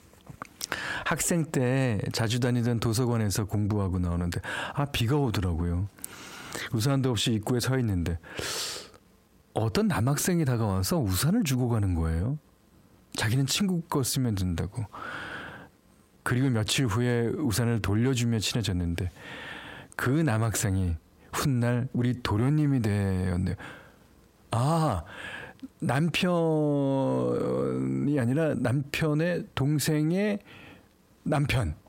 학생 때 자주 다니던 도서관에서 공부하고 나오는데, 아, 비가 오더라고요. 우산도 없이 입구에 서 있는데, 어떤 남학생이 다가와서 우산을 주고 가는 거예요? 자기는 친구 거 쓰면 된다고. 그리고 며칠 후에 우산을 돌려주며 친해졌는데, 그 남학생이 훗날 우리 도련님이 되었네요. 아, 남편이 아니라 남편의 동생의 남편,